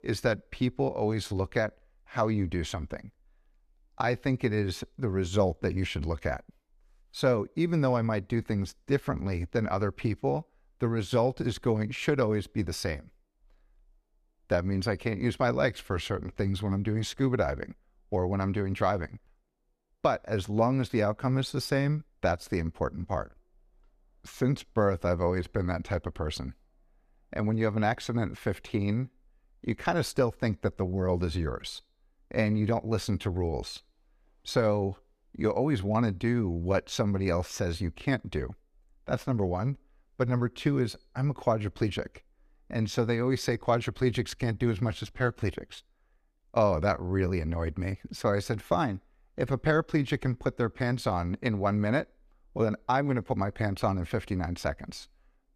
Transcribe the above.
is that people always look at how you do something. I think it is the result that you should look at. So, even though I might do things differently than other people, the result is going should always be the same. That means I can't use my legs for certain things when I'm doing scuba diving or when I'm doing driving. But as long as the outcome is the same, that's the important part. Since birth, I've always been that type of person. And when you have an accident at 15, you kind of still think that the world is yours and you don't listen to rules. So you always want to do what somebody else says you can't do. That's number one. But number two is I'm a quadriplegic. And so they always say quadriplegics can't do as much as paraplegics. Oh, that really annoyed me. So I said, fine. If a paraplegic can put their pants on in 1 minute, well then I'm going to put my pants on in 59 seconds